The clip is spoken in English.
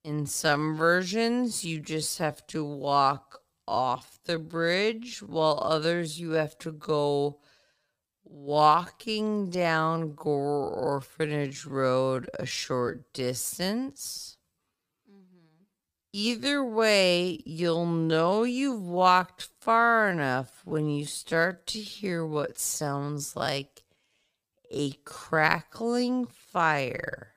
In some versions, you just have to walk off the bridge, while others you have to go walking down Gore Orphanage Road a short distance. Either way, you'll know you've walked far enough when you start to hear what sounds like a crackling fire